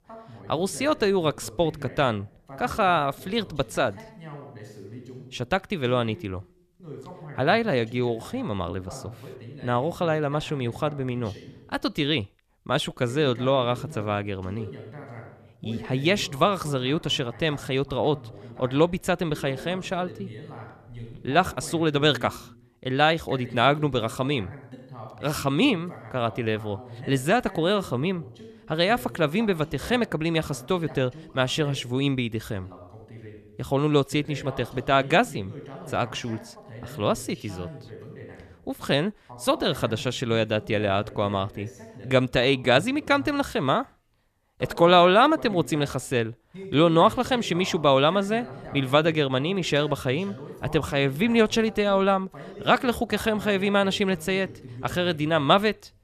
הרוסיות היו רק ספורט קטן, ככה הפלירט בצד. שתקתי ולא עניתי לו. הלילה יגיעו אורחים, אמר לבסוף, נערוך הלילה משהו מיוחד במינו, את עוד תראי. משהו כזה עוד לא ערך הצבא הגרמני. היש דבר אכזריות אשר אתם חיות רעות עוד לא ביצעתם בחייכם? שאלתי. לך אסור לדבר כך, אלייך עוד התנהגנו ברחמים. רחמים? קראתי לעברו, לזה אתה קורא רחמים? הרי אף הכלבים בבתיכם מקבלים יחס טוב יותר מאשר השבויים בידיכם. יכולנו להוציא את נשמתך בתא הגזים, צעק שולץ, אך לא עשיתי זאת. ובכן, זאת ערך חדשה שלא ידעתי עליה עד כה אמרתי. גם תאי גזים הקמתם לכם, אה? את כל העולם אתם רוצים לחסל. לא נוח לכם שמישהו בעולם הזה, מלבד הגרמנים, יישאר בחיים? אתם חייבים להיות שליטי העולם. רק לחוקיכם חייבים האנשים לציית, אחרת דינם מוות?